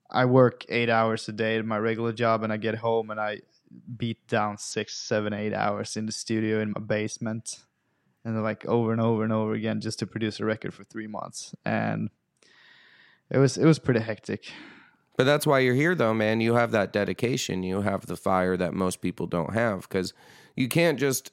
i work eight hours a day at my regular job and i get home and i beat down six seven eight hours in the studio in my basement and like over and over and over again just to produce a record for three months and it was it was pretty hectic but that's why you're here, though, man. You have that dedication. You have the fire that most people don't have, because you can't just